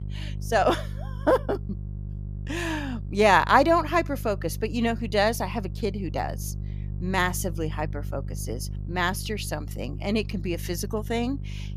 So. Yeah, I don't hyperfocus, but you know who does? I have a kid who does massively hyper focuses master something and it can be a physical thing